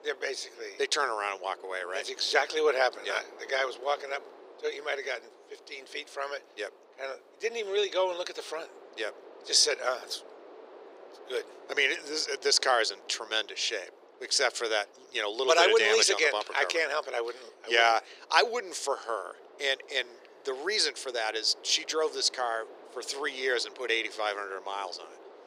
they're basically they turn around and walk away. Right, and that's exactly what happened. Yeah, I, the guy was walking up, so he might have gotten fifteen feet from it. Yep, kind of didn't even really go and look at the front. Yep, just said, oh, it's, it's good. I mean, this this car is in tremendous shape. Except for that, you know, little bit of damage again, on the bumper cover. I can't help it. I wouldn't. I yeah, wouldn't. I wouldn't for her. And and the reason for that is she drove this car for three years and put eighty five hundred miles on it.